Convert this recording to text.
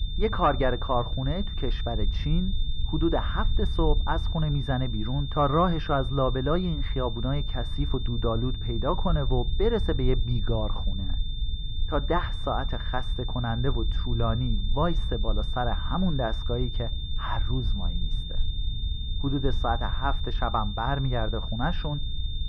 یه کارگر کارخونه تو کشور چین حدود هفت صبح از خونه میزنه بیرون تا راهش از لابلای این خیابونای کثیف و دودالود پیدا کنه و برسه به یه بیگار خونه تا ده ساعت خسته کننده و طولانی وایس بالا سر همون دستگاهی که هر روز مایمیسته میسته. حدود ساعت هفت شبم برمیگرده خونشون